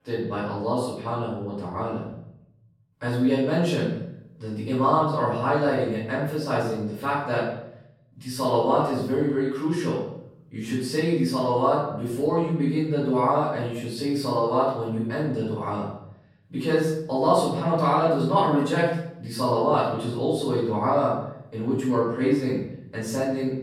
by Allah subhanahu wa ta'ala. As we had mentioned that the Imams are highlighting and emphasizing the fact that the salawat is very very crucial. You should say the salawat before you begin the dua and you should say salawat when you end the dua. Because Allah subhanahu wa ta'ala does not reject the salawat, which is also a dua in which you are praising and sending,